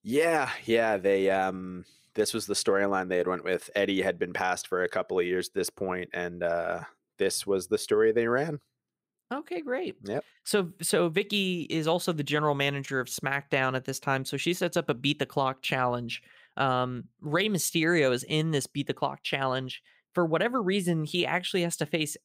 Yeah, yeah, they. Um, this was the storyline they had went with. Eddie had been passed for a couple of years at this point, and uh, this was the story they ran. Okay, great. Yep. So, so Vicky is also the general manager of SmackDown at this time. So she sets up a beat the clock challenge. Um, Ray Mysterio is in this beat the clock challenge. For whatever reason, he actually has to face